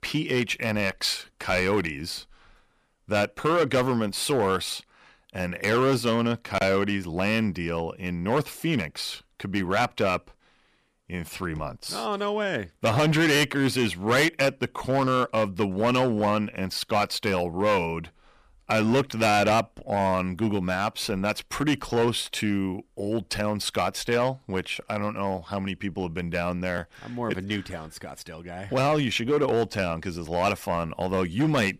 Coyotes, that per a government source, an Arizona Coyotes land deal in North Phoenix could be wrapped up in three months. Oh, no way. The 100 acres is right at the corner of the 101 and Scottsdale Road. I looked that up on Google Maps, and that's pretty close to Old Town Scottsdale, which I don't know how many people have been down there. I'm more it, of a New Town Scottsdale guy. Well, you should go to Old Town because it's a lot of fun. Although you might,